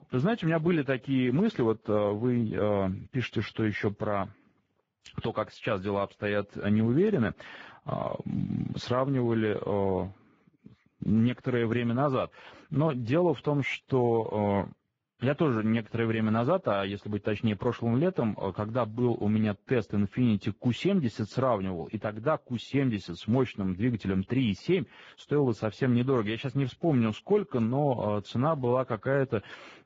Вы Знаете, у меня были такие мысли. Вот вы пишете, что еще про то, как сейчас дела обстоят, не уверены. Сравнивали некоторое время назад. Но дело в том, что я тоже некоторое время назад, а если быть точнее прошлым летом, когда был у меня тест Infinity Q70, сравнивал, и тогда Q70 с мощным двигателем 3.7 стоило совсем недорого. Я сейчас не вспомню сколько, но цена была какая-то